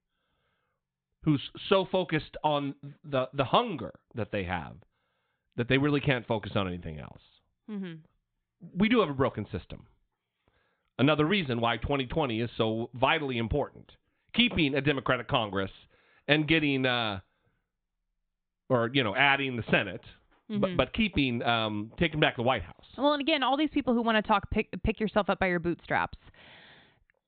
Who's so focused on the, the hunger that they have that they really can't focus on anything else. Mm-hmm. We do have a broken system. Another reason why 2020 is so vitally important, keeping a democratic Congress and getting, uh, or you know adding the senate mm-hmm. b- but keeping um, taking back the white house well and again all these people who want to talk pick, pick yourself up by your bootstraps